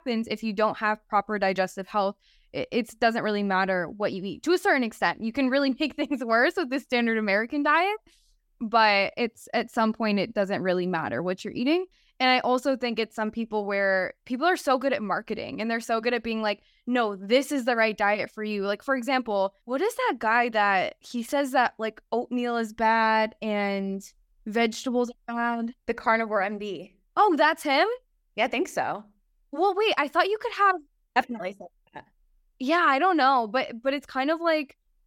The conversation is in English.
if you don't have proper digestive health, it doesn't really matter what you eat. To a certain extent, you can really make things worse with the standard American diet. But it's at some point it doesn't really matter what you're eating, and I also think it's some people where people are so good at marketing and they're so good at being like, no, this is the right diet for you. Like for example, what is that guy that he says that like oatmeal is bad and vegetables are bad? The carnivore MB. Oh, that's him. Yeah, I think so. Well, wait, I thought you could have definitely. Yeah, I don't know, but but it's kind of like